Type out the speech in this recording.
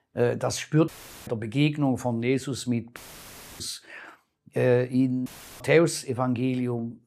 das spürt der Begegnung von Jesus mit Pilatus. In Matthäusevangelium.